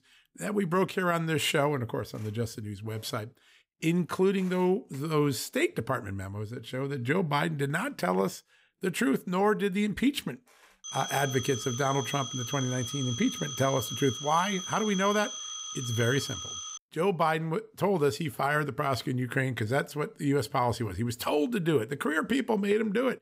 that we broke here on this show and, of course, on the Justice the News website, including those, those State Department memos that show that Joe Biden did not tell us the truth, nor did the impeachment uh, advocates of Donald Trump in the 2019 impeachment tell us the truth. Why? How do we know that? It's very simple. Joe Biden w- told us he fired the prosecutor in Ukraine because that's what the U.S. policy was. He was told to do it, the career people made him do it.